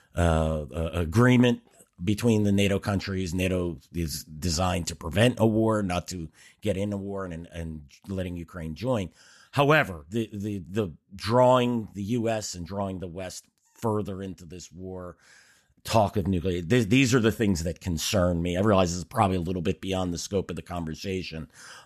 uh, agreement between the nato countries nato is designed to prevent a war not to get in a war and and letting ukraine join however the the, the drawing the us and drawing the west further into this war Talk of nuclear. These are the things that concern me. I realize this is probably a little bit beyond the scope of the conversation,